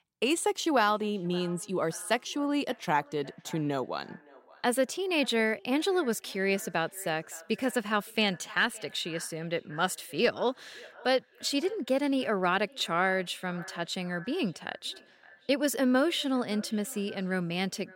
asexuality means you are sexually attracted to no one. As a teenager, Angela was curious about sex because of how fantastic she assumed it must feel, but she didn't get any erotic charge from touching or being touched. It was emotional intimacy and romantic